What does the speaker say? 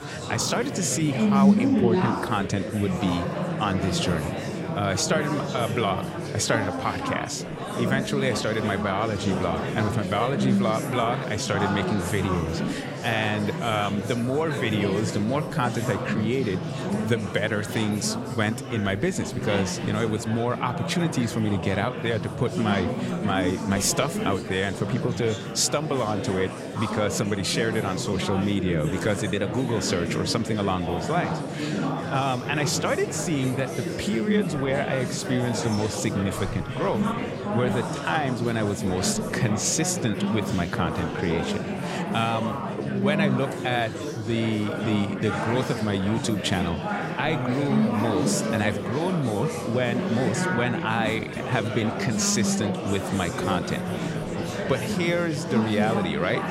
I started to see how important content would be on this journey. Uh, I started a blog. I started a podcast eventually, I started my biology blog, and with my biology vlog, blog, I started making videos and um, The more videos, the more content I created, the better things went in my business because you know it was more opportunities for me to get out there to put my my my stuff out there and for people to stumble onto it because somebody shared it on social media because they did a Google search or something along those lines. Um, and I started seeing that the periods where I experienced the most significant growth were the times when I was most consistent with my content creation. Um, when I look at the, the, the growth of my YouTube channel, I grew most, and I've grown most when most when I have been consistent with my content. But here is the reality, right?